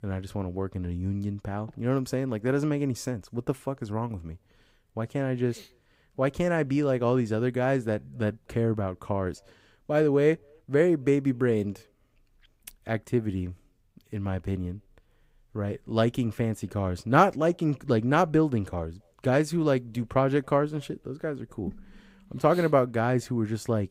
and I just want to work in a union, pal. You know what I'm saying? Like that doesn't make any sense. What the fuck is wrong with me? Why can't I just? Why can't I be like all these other guys that that care about cars? By the way, very baby-brained activity, in my opinion. Right, liking fancy cars, not liking like not building cars. Guys who like do project cars and shit, those guys are cool. I'm talking about guys who are just